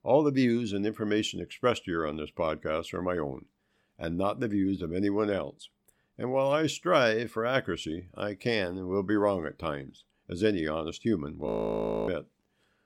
all the views and information expressed here on this podcast are my own and not the views of anyone else. And while I strive for accuracy, I can and will be wrong at times, as any honest human will admit.